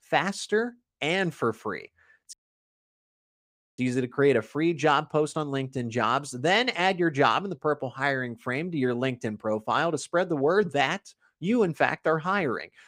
faster and for free. It's easy to create a free job post on LinkedIn Jobs, then add your job in the purple hiring frame to your LinkedIn profile to spread the word that you in fact are hiring.